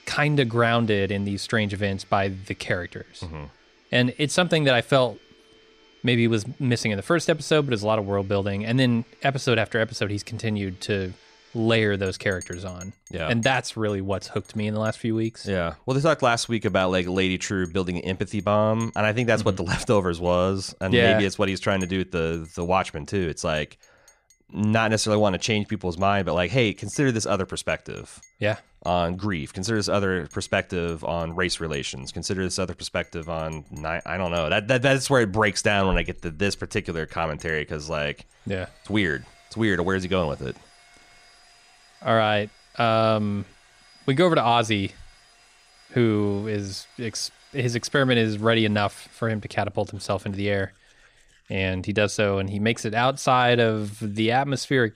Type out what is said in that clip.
kind of grounded in these strange events by the characters. Mm-hmm. And it's something that I felt maybe was missing in the first episode, but it's a lot of world building. And then episode after episode he's continued to layer those characters on. Yeah. And that's really what's hooked me in the last few weeks. Yeah. Well they talked last week about like Lady True building an empathy bomb. And I think that's mm-hmm. what the leftovers was. And yeah. maybe it's what he's trying to do with the the Watchmen too. It's like not necessarily want to change people's mind, but like, hey, consider this other perspective. Yeah. On grief. Consider this other perspective on race relations. Consider this other perspective on I don't know. That, that that's where it breaks down when I get to this particular commentary because like yeah, it's weird. It's weird. Where is he going with it? All right. Um, we go over to Ozzy who is ex- his experiment is ready enough for him to catapult himself into the air, and he does so, and he makes it outside of the atmospheric